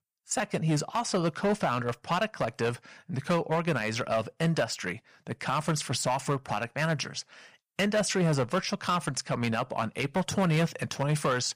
Second, he is also the co founder of Product Collective and the co organizer of Industry, the conference for software product managers. Industry has a virtual conference coming up on April 20th and 21st,